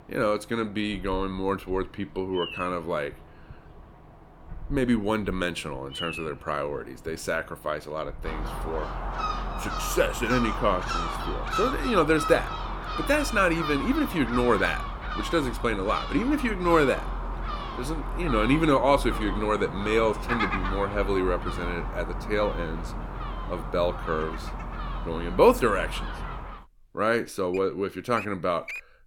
you know, it's going to be going more towards people who are kind of like maybe one dimensional in terms of their priorities. They sacrifice a lot of things for success at any cost in this field. So, you know, there's that. But that's not even, even if you ignore that, which does explain a lot, but even if you ignore that, there's an, you know, and even also if you ignore that males tend to be more heavily represented at the tail ends of bell curves going in both directions. Right, so if you're talking about,